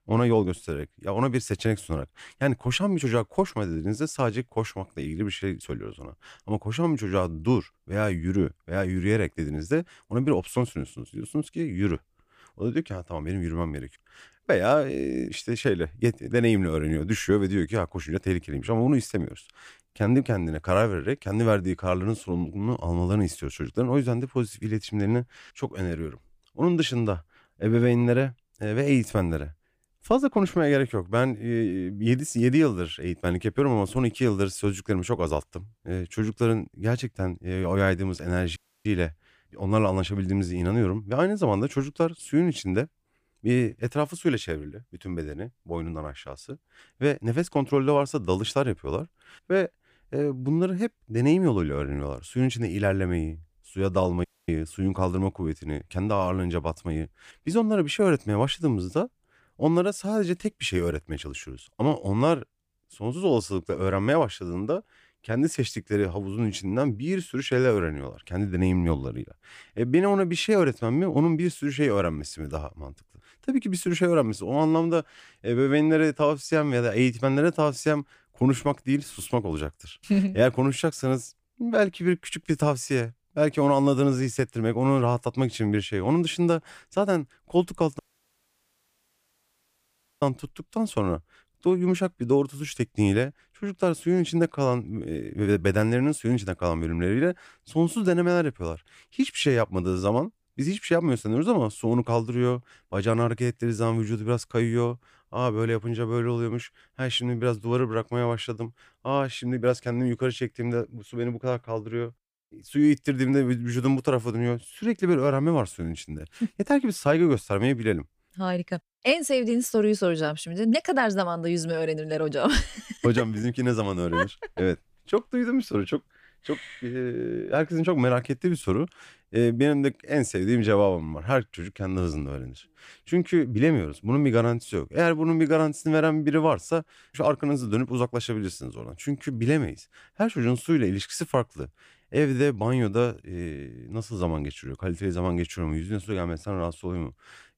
ona yol göstererek, ya ona bir seçenek sunarak. Yani koşan bir çocuğa koşma dediğinizde sadece koşmakla ilgili bir şey söylüyoruz ona. Ama koşan bir çocuğa dur veya yürü veya yürüyerek dediğinizde ona bir opsiyon sunuyorsunuz. Diyorsunuz ki yürü. O da diyor ki tamam benim yürümem gerekiyor. Veya işte şeyle deneyimle öğreniyor düşüyor ve diyor ki ha koşunca tehlikeliymiş ama onu istemiyoruz kendi kendine karar vererek kendi verdiği kararların sorumluluğunu almalarını istiyor çocukların. O yüzden de pozitif iletişimlerini çok öneriyorum. Onun dışında ebeveynlere ve eğitmenlere fazla konuşmaya gerek yok. Ben 7, 7 yıldır eğitmenlik yapıyorum ama son 2 yıldır sözcüklerimi çok azalttım. Çocukların gerçekten o yaydığımız enerjiyle onlarla anlaşabildiğimizi inanıyorum. Ve aynı zamanda çocuklar suyun içinde bir etrafı suyla çevrili bütün bedeni boynundan aşağısı ve nefes kontrolü varsa dalışlar yapıyorlar ve Bunları hep deneyim yoluyla öğreniyorlar. Suyun içinde ilerlemeyi, suya dalmayı, suyun kaldırma kuvvetini, kendi ağırlığınca batmayı. Biz onlara bir şey öğretmeye başladığımızda onlara sadece tek bir şey öğretmeye çalışıyoruz. Ama onlar sonsuz olasılıkla öğrenmeye başladığında kendi seçtikleri havuzun içinden bir sürü şeyler öğreniyorlar. Kendi deneyim yollarıyla. E, beni ona bir şey öğretmem mi, onun bir sürü şey öğrenmesi mi daha mantıklı? Tabii ki bir sürü şey öğrenmesi. O anlamda e, bebeğinlere tavsiyem ya da eğitmenlere tavsiyem konuşmak değil susmak olacaktır. Eğer konuşacaksanız belki bir küçük bir tavsiye. Belki onu anladığınızı hissettirmek, onu rahatlatmak için bir şey. Onun dışında zaten koltuk altından tuttuktan sonra o do- yumuşak bir doğru tutuş tekniğiyle çocuklar suyun içinde kalan ve bedenlerinin suyun içinde kalan bölümleriyle sonsuz denemeler yapıyorlar. Hiçbir şey yapmadığı zaman biz hiçbir şey yapmıyoruz sanıyoruz ama soğunu kaldırıyor. Bacağını hareket ettiğiniz zaman vücudu biraz kayıyor. Aa böyle yapınca böyle oluyormuş. Ha şimdi biraz duvarı bırakmaya başladım. Aa şimdi biraz kendimi yukarı çektiğimde su beni bu kadar kaldırıyor. Suyu ittirdiğimde vücudum bu tarafa dönüyor. Sürekli bir öğrenme var suyun içinde. Yeter ki bir saygı göstermeyi bilelim. Harika. En sevdiğiniz soruyu soracağım şimdi. Ne kadar zamanda yüzme öğrenirler hocam? hocam bizimki ne zaman öğrenir? Evet. Çok duydum bir soru. Çok çok e, herkesin çok merak ettiği bir soru. E, benim de en sevdiğim cevabım var. Her çocuk kendi hızında öğrenir. Çünkü bilemiyoruz. Bunun bir garantisi yok. Eğer bunun bir garantisini veren biri varsa şu arkanızı dönüp uzaklaşabilirsiniz oradan. Çünkü bilemeyiz. Her çocuğun suyla ilişkisi farklı. Evde, banyoda e, nasıl zaman geçiriyor? Kaliteli zaman geçiriyor mu? Yüzüne su gelmez, rahatsız oluyor mu?